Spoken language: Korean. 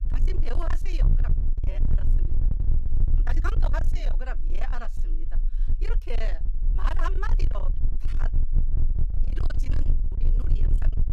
당신 배우 하세요? 그럼, 예, 알았습니다. 그럼, 당신 감독 하세요? 그럼, 예, 알았습니다. 이렇게 말 한마디로 다, 이루어지는 우리 누리 영상